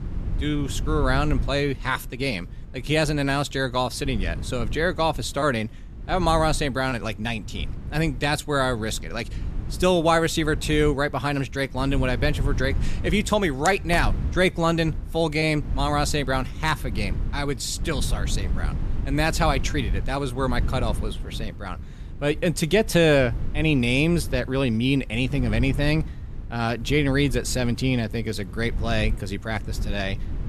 Do screw around and play half the game. Like he hasn't announced Jared Goff sitting yet. So if Jared Goff is starting, I have a St. Brown at like 19. I think that's where I risk it. Like still a wide receiver two, right behind him is Drake London. Would I bench him for Drake? If you told me right now, Drake London, full game, Monron St. Brown, half a game, I would still start St. Brown. And that's how I treated it. That was where my cutoff was for St. Brown. But and to get to any names that really mean anything of anything, uh Jaden Reed's at 17, I think, is a great play because he practiced today.